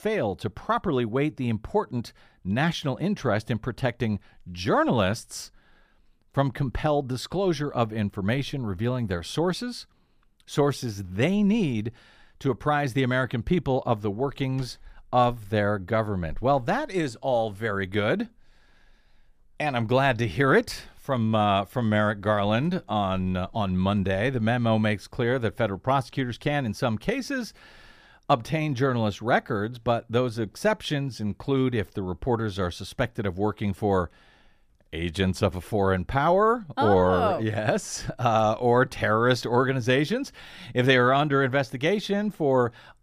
fail to properly weight the important national interest in protecting journalists from compelled disclosure of information, revealing their sources, sources they need to apprise the American people of the workings, of their government well that is all very good and i'm glad to hear it from uh, from merrick garland on uh, on monday the memo makes clear that federal prosecutors can in some cases obtain journalist records but those exceptions include if the reporters are suspected of working for agents of a foreign power oh. or yes uh, or terrorist organizations if they are under investigation for